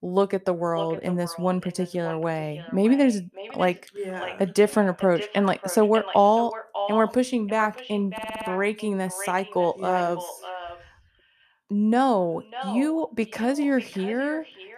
Look at the world in this one particular way. Maybe there's like yeah. a different approach. And like, so we're all and we're pushing back in breaking this cycle yes. of no, you, because you're here,